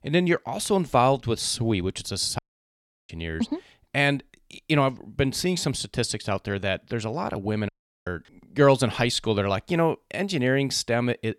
and then you're also involved with swe which is a society engineers mm-hmm. and you know, I've been seeing some statistics out there that there's a lot of women there, girls in high school, that are like, you know, engineering, STEM, it,